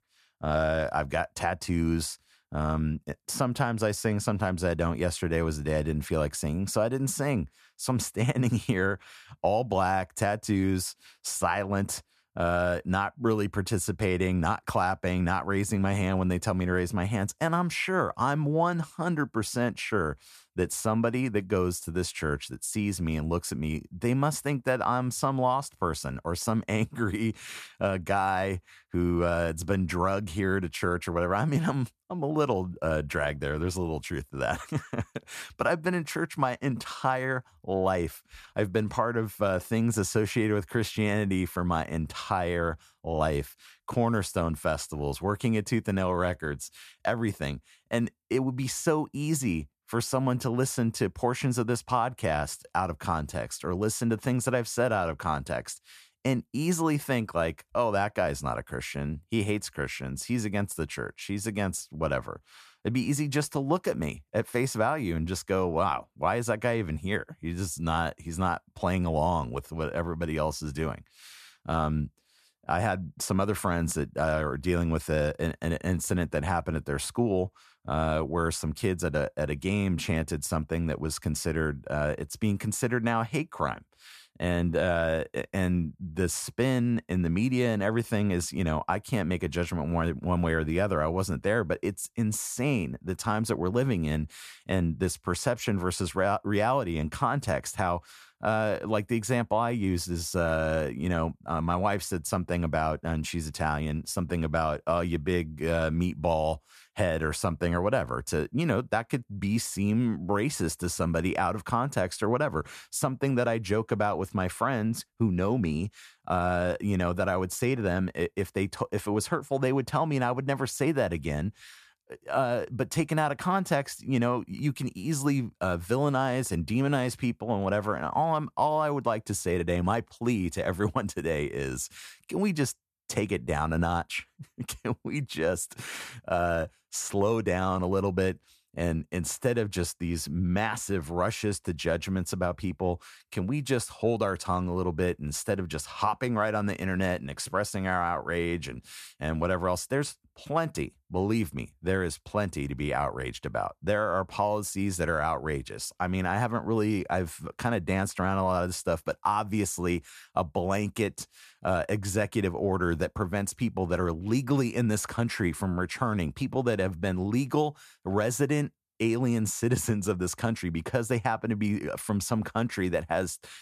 Uh, I've got tattoos. Um, sometimes I sing. Sometimes I don't. Yesterday was the day I didn't feel like singing, so I didn't sing. So I'm standing here, all black, tattoos, silent. Uh, not really participating, not clapping, not raising my hand when they tell me to raise my hands. And I'm sure, I'm 100% sure. That somebody that goes to this church that sees me and looks at me, they must think that I'm some lost person or some angry uh, guy who uh, it's been drugged here to church or whatever. I mean, I'm I'm a little uh, dragged there. There's a little truth to that, but I've been in church my entire life. I've been part of uh, things associated with Christianity for my entire life. Cornerstone festivals, working at Tooth and Nail Records, everything. And it would be so easy. For someone to listen to portions of this podcast out of context or listen to things that I've said out of context and easily think like, oh, that guy's not a Christian. He hates Christians. He's against the church. He's against whatever. It'd be easy just to look at me at face value and just go, wow, why is that guy even here? He's just not, he's not playing along with what everybody else is doing. Um I had some other friends that are uh, dealing with a, an, an incident that happened at their school uh, where some kids at a at a game chanted something that was considered uh, it's being considered now a hate crime. And uh, and the spin in the media and everything is, you know, I can't make a judgment one, one way or the other. I wasn't there. But it's insane. The times that we're living in and this perception versus rea- reality and context, how uh, like the example I use is, uh, you know, uh, my wife said something about, and she's Italian. Something about, oh, you big uh, meatball head, or something, or whatever. To you know, that could be seem racist to somebody out of context, or whatever. Something that I joke about with my friends who know me. Uh, you know that I would say to them if they t- if it was hurtful, they would tell me, and I would never say that again. Uh, but taken out of context, you know, you can easily uh, villainize and demonize people and whatever. And all I'm, all I would like to say today, my plea to everyone today is: can we just take it down a notch? can we just uh, slow down a little bit? And instead of just these massive rushes to judgments about people, can we just hold our tongue a little bit? Instead of just hopping right on the internet and expressing our outrage and and whatever else, there's. Plenty, believe me, there is plenty to be outraged about. There are policies that are outrageous. I mean, I haven't really, I've kind of danced around a lot of this stuff, but obviously a blanket uh, executive order that prevents people that are legally in this country from returning, people that have been legal resident alien citizens of this country because they happen to be from some country that has